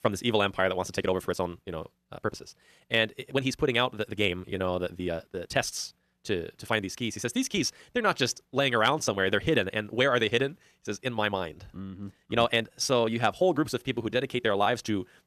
this evil empire that wants to take it over for its own, you know, uh, purposes? And it, when he's putting out the the game, you know, the the uh, the tests to to find these keys, he says these keys they're not just laying around somewhere; they're hidden. And where are they hidden? He says, in my mind. Mm-hmm. You mm-hmm. know, and so you have whole groups of people who dedicate their lives to.